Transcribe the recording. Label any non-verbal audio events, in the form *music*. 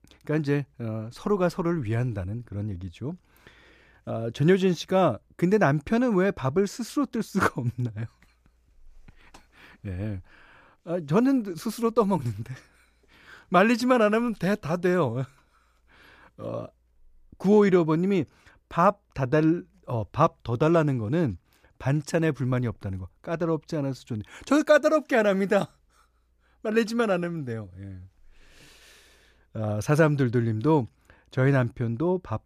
이제 어, 서로가 서로를 위한다는 그런 얘기죠. 아 전효진 씨가 근데 남편은 왜 밥을 스스로 뜰 수가 없나요? 예, *laughs* 네. 아, 저는 스스로 떠먹는데 *laughs* 말리지만 안 하면 돼다 돼요. *laughs* 어 951호 번님이밥더 달, 어밥더 달라는 거는 반찬에 불만이 없다는 거 까다롭지 않아서 좀 저도 까다롭게 안 합니다. *laughs* 말리지만 안 하면 돼요. 예, 사삼들들님도. 아, 저희 남편도